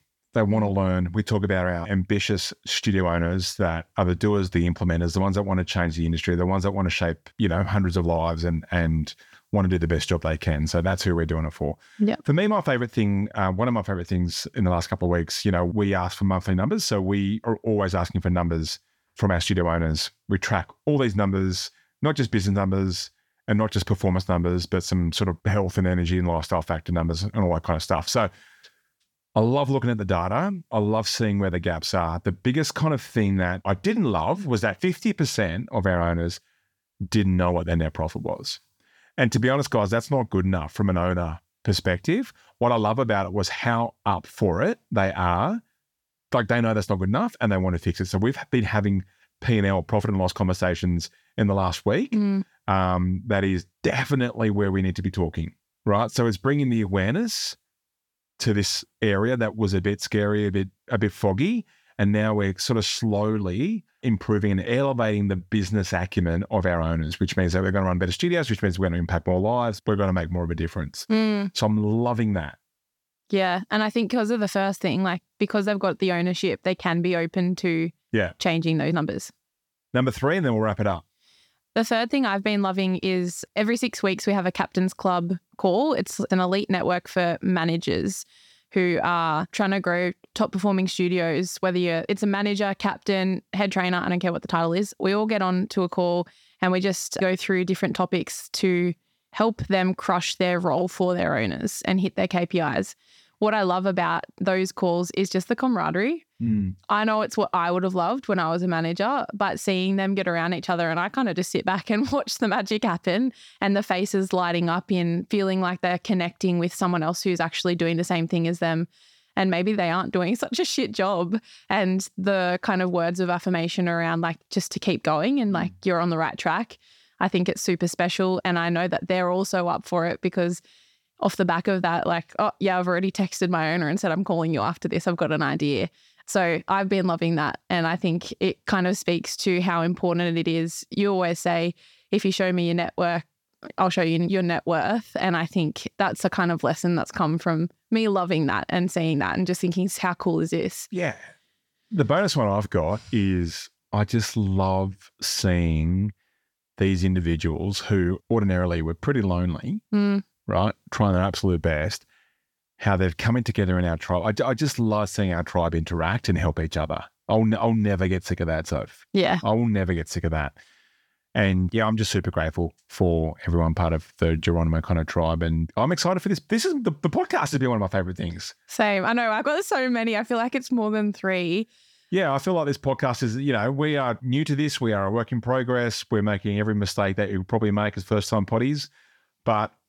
they want to learn. We talk about our ambitious studio owners, that are the doers, the implementers, the ones that want to change the industry, the ones that want to shape, you know, hundreds of lives, and and want to do the best job they can. So that's who we're doing it for. Yep. For me, my favorite thing, uh, one of my favorite things in the last couple of weeks, you know, we ask for monthly numbers, so we are always asking for numbers from our studio owners. We track all these numbers, not just business numbers and not just performance numbers, but some sort of health and energy and lifestyle factor numbers and all that kind of stuff. So i love looking at the data i love seeing where the gaps are the biggest kind of thing that i didn't love was that 50% of our owners didn't know what their net profit was and to be honest guys that's not good enough from an owner perspective what i love about it was how up for it they are like they know that's not good enough and they want to fix it so we've been having p&l profit and loss conversations in the last week mm. um, that is definitely where we need to be talking right so it's bringing the awareness to this area that was a bit scary a bit a bit foggy and now we're sort of slowly improving and elevating the business acumen of our owners which means that we're going to run better studios which means we're going to impact more lives we're going to make more of a difference mm. so i'm loving that yeah and i think because of the first thing like because they've got the ownership they can be open to yeah changing those numbers number three and then we'll wrap it up the third thing I've been loving is every 6 weeks we have a captain's club call. It's an elite network for managers who are trying to grow top performing studios whether you're it's a manager, captain, head trainer, I don't care what the title is. We all get on to a call and we just go through different topics to help them crush their role for their owners and hit their KPIs. What I love about those calls is just the camaraderie. Mm. I know it's what I would have loved when I was a manager, but seeing them get around each other and I kind of just sit back and watch the magic happen and the faces lighting up and feeling like they're connecting with someone else who's actually doing the same thing as them and maybe they aren't doing such a shit job and the kind of words of affirmation around like just to keep going and like you're on the right track. I think it's super special. And I know that they're also up for it because. Off the back of that, like, oh yeah, I've already texted my owner and said I'm calling you after this. I've got an idea. So I've been loving that. And I think it kind of speaks to how important it is. You always say, if you show me your network, I'll show you your net worth. And I think that's a kind of lesson that's come from me loving that and seeing that and just thinking, how cool is this? Yeah. The bonus one I've got is I just love seeing these individuals who ordinarily were pretty lonely. Mm. Right, trying their absolute best, how they're coming together in our tribe. I, I just love seeing our tribe interact and help each other. I'll, n- I'll never get sick of that. So, yeah, I will never get sick of that. And yeah, I'm just super grateful for everyone part of the Geronimo kind of tribe. And I'm excited for this. This is the, the podcast has been one of my favorite things. Same. I know I've got so many. I feel like it's more than three. Yeah, I feel like this podcast is, you know, we are new to this. We are a work in progress. We're making every mistake that you would probably make as first time potties, but.